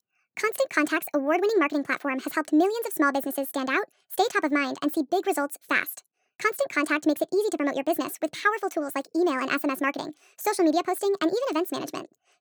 Constant Contact's award winning marketing platform has helped millions of small businesses stand out, stay top of mind, and see big results fast. Constant Contact makes it easy to promote your business with powerful tools like email and SMS marketing, social media posting, and even events management.